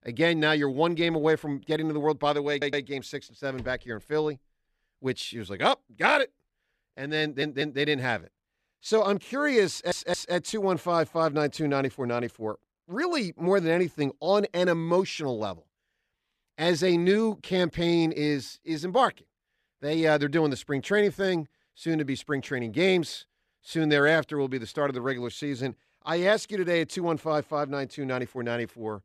Again, now you're one game away from getting to the world. By the way, game six and seven back here in Philly, which he was like, oh, got it. And then they didn't have it. So I'm curious at 215-592-9494, really more than anything, on an emotional level, as a new campaign is is embarking. They uh, they're doing the spring training thing, soon to be spring training games. Soon thereafter will be the start of the regular season. I ask you today at